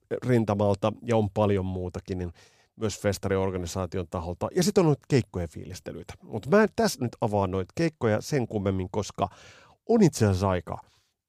ja on paljon muutakin niin myös festariorganisaation taholta. Ja sitten on noita keikkojen fiilistelyitä. Mutta mä en tässä nyt avaa noita keikkoja sen kummemmin, koska on itse asiassa aika